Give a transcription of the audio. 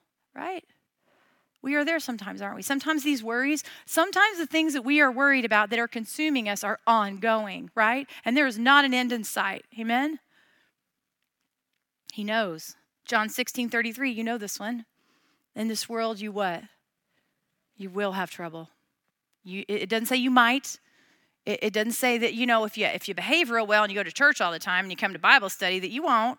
right? We are there sometimes, aren't we? Sometimes these worries, sometimes the things that we are worried about that are consuming us are ongoing, right? And there is not an end in sight, amen? He knows. John 16, 33, you know this one. In this world, you what? You will have trouble. You, it doesn't say you might it doesn't say that you know if you if you behave real well and you go to church all the time and you come to bible study that you won't